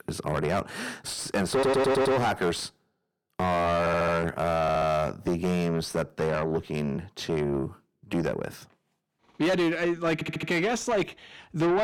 is already out, and Soul Hackers are uh, the games that they are looking to do that with. Yeah, dude. I, like I guess like the